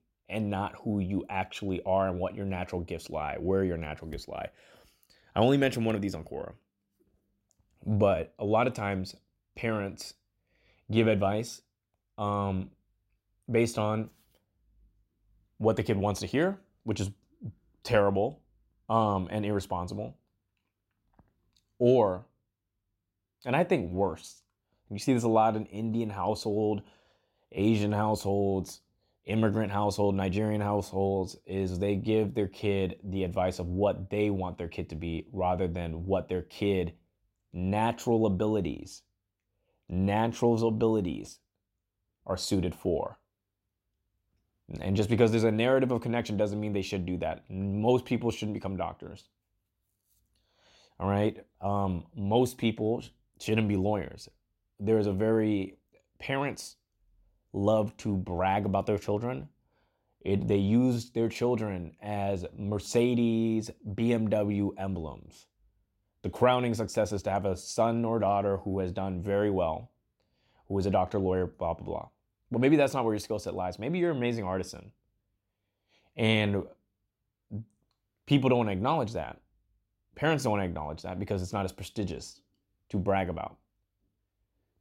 and not who you actually are and what your natural gifts lie, where your natural gifts lie. I only mentioned one of these on Quora, but a lot of times, parents. Give advice um, based on what the kid wants to hear, which is terrible um, and irresponsible. Or, and I think worse. You see there's a lot in Indian household, Asian households, immigrant household, Nigerian households, is they give their kid the advice of what they want their kid to be rather than what their kid natural abilities. Natural abilities are suited for. And just because there's a narrative of connection doesn't mean they should do that. Most people shouldn't become doctors. All right. Um, most people shouldn't be lawyers. There is a very, parents love to brag about their children. It, they use their children as Mercedes BMW emblems. The crowning success is to have a son or daughter who has done very well, who is a doctor lawyer, blah blah blah. But well, maybe that's not where your skill set lies. Maybe you're an amazing artisan. And people don't want to acknowledge that. Parents don't acknowledge that because it's not as prestigious to brag about.